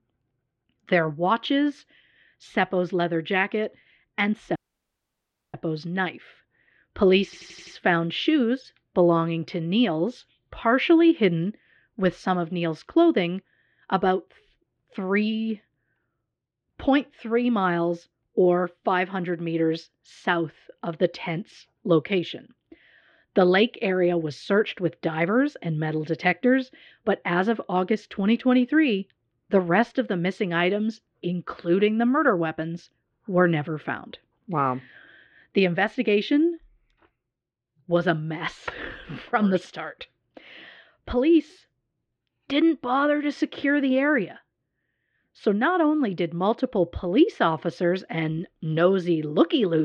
their watches seppo's leather jacket and Seppo's knife. Police found shoes belonging to Neil's partially hidden with some of Neil's clothing about 3.3 3 miles or 500 meters south of the tent's location. The lake area was searched with divers and metal detectors, but as of August 2023, the rest of the missing items, including the murder weapons, were never found. Wow. The investigation was a mess from the start. Police didn't bother to secure the area. So, not only did multiple police officers and nosy looky